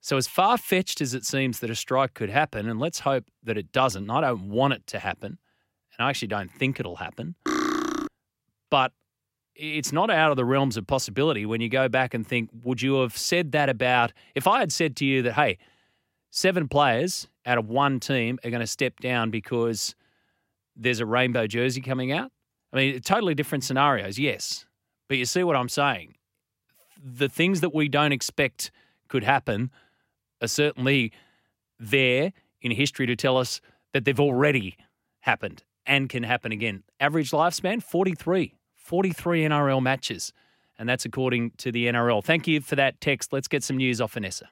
So as far-fetched as it seems that a strike could happen and let's hope that it doesn't, and I don't want it to happen and I actually don't think it'll happen. But it's not out of the realms of possibility when you go back and think would you have said that about if I had said to you that hey, 7 players out of one team are going to step down because there's a rainbow jersey coming out. I mean, totally different scenarios, yes. But you see what I'm saying? The things that we don't expect could happen are certainly there in history to tell us that they've already happened and can happen again. Average lifespan 43. 43 NRL matches. And that's according to the NRL. Thank you for that text. Let's get some news off Vanessa.